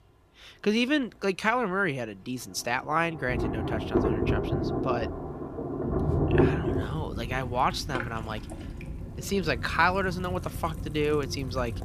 even like Kyler Murray had a decent stat line. Granted, no touchdowns on interruptions, but I don't know. Like I watched them, and I'm like, it seems like Kyler doesn't know what the fuck to do. It seems like